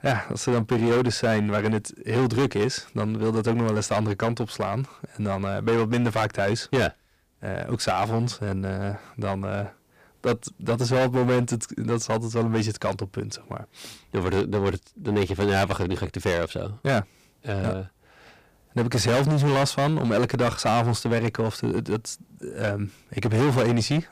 ja, uh, als er dan periodes zijn waarin het heel druk is, dan wil dat ook nog wel eens de andere kant op slaan. En dan uh, ben je wat minder vaak thuis, ja, yeah. uh, ook s'avonds. En uh, dan, uh, dat dat is wel het moment. dat, dat is altijd wel een beetje het kant op, zeg maar. Dan wordt het, dan wordt het, dan denk je van ja, wacht, nu ga ik te ver of zo, yeah. uh, ja. Dan heb ik er zelf niet zo'n last van om elke dag s'avonds te werken. Of te, dat, um, ik heb heel veel energie,